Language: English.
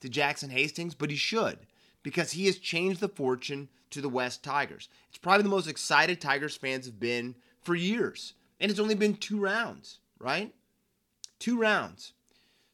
Jackson Hastings, but he should because he has changed the fortune to the West Tigers. It's probably the most excited Tigers fans have been for years, and it's only been two rounds, right? Two rounds.